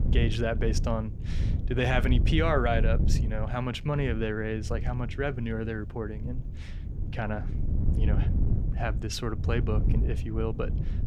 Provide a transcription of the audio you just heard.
gauge that based on do they have any pr write-ups you know how much money have they raised like how much revenue are they reporting and kind of you know have this sort of playbook and if you will but